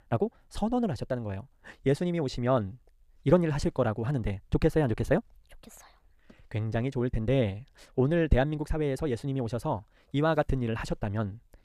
선언을 하셨다는 거예요. 예수님이 오시면 이런 일을 하실 거라고 하는데 좋겠어요? 안 좋겠어요? 좋겠어요. 굉장히 좋을 텐데 오늘 대한민국 사회에서 예수님이 오셔서 이와 같은 일을 하셨다면